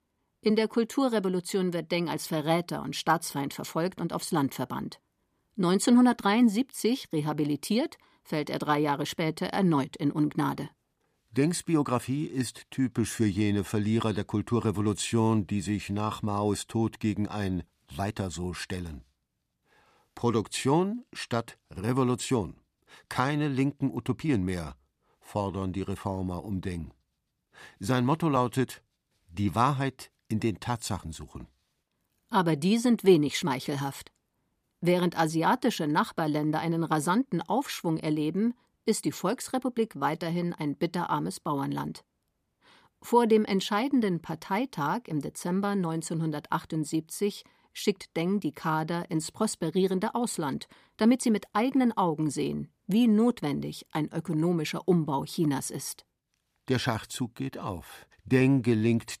In der Kulturrevolution wird Deng als Verräter und Staatsfeind verfolgt und aufs Land verbannt. 1973 rehabilitiert, Fällt er drei Jahre später erneut in Ungnade? Dengs Biografie ist typisch für jene Verlierer der Kulturrevolution, die sich nach Mao's Tod gegen ein Weiter-so stellen. Produktion statt Revolution. Keine linken Utopien mehr, fordern die Reformer um Deng. Sein Motto lautet: Die Wahrheit in den Tatsachen suchen. Aber die sind wenig schmeichelhaft. Während asiatische Nachbarländer einen rasanten Aufschwung erleben, ist die Volksrepublik weiterhin ein bitterarmes Bauernland. Vor dem entscheidenden Parteitag im Dezember 1978 schickt Deng die Kader ins prosperierende Ausland, damit sie mit eigenen Augen sehen, wie notwendig ein ökonomischer Umbau Chinas ist. Der Schachzug geht auf. Deng gelingt